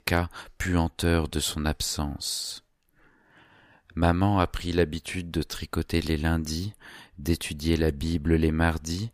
puanteur de son absence. Maman a pris l'habitude de tricoter les lundis d'étudier la Bible les mardis,